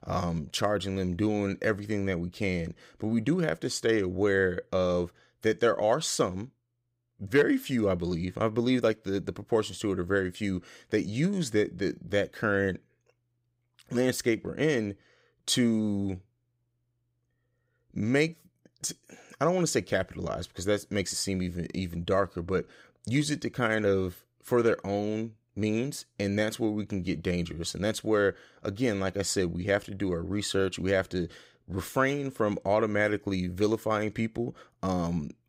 um, charging them, doing everything that we can. But we do have to stay aware of that there are some. Very few, I believe I believe like the the proportions to it are very few that use that the that, that current landscape we're in to make i don't want to say capitalize because that makes it seem even even darker, but use it to kind of for their own means, and that's where we can get dangerous and that's where again, like I said, we have to do our research we have to refrain from automatically vilifying people um.